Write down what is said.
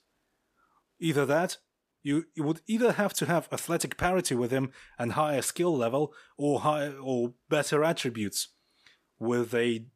either that you, you would either have to have athletic parity with him and higher skill level or high or better attributes with a